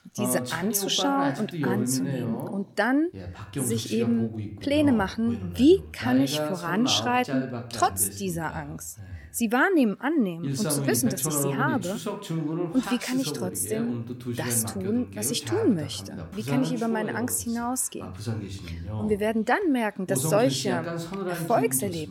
Diese anzuschauen und anzunehmen. Und dann sich eben Pläne machen. Wie kann ich voranschreiten, trotz dieser Angst? Sie wahrnehmen, annehmen und zu wissen, dass ich sie habe. Und wie kann ich trotzdem das tun, was ich tun möchte? Wie kann ich über meine Angst hinausgehen? Und wir werden dann merken, dass solche